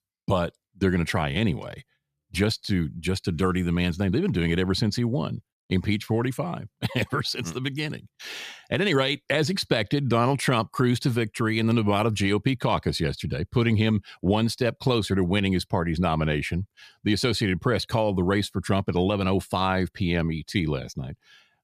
but they're gonna try anyway just to just to dirty the man's name they've been doing it ever since he won impeach 45 ever since mm-hmm. the beginning at any rate as expected donald trump cruised to victory in the nevada gop caucus yesterday putting him one step closer to winning his party's nomination the associated press called the race for trump at 1105 p.m et last night